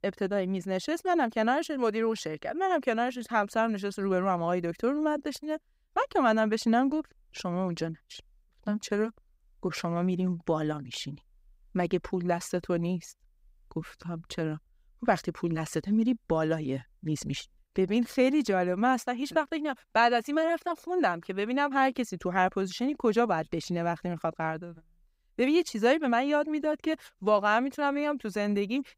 ابتدای میز نشست منم هم کنارش مدیر اون شرکت منم هم کنارش همسرم نشست روبه رو هم آقای دکتر اومد بشینه من که اومدم بشینم گفت شما اونجا نشین گفتم چرا گفت شما میرین بالا میشینی مگه پول دست تو نیست گفتم چرا وقتی پول دستت میری بالای میز میشی ببین خیلی جالب من اصلا هیچ وقت اینا بعد از این من رفتم خوندم که ببینم هر کسی تو هر پوزیشنی کجا باید بشینه وقتی میخواد قرارداد. ببین یه چیزایی به من یاد میداد که واقعا میتونم بگم تو زندگیم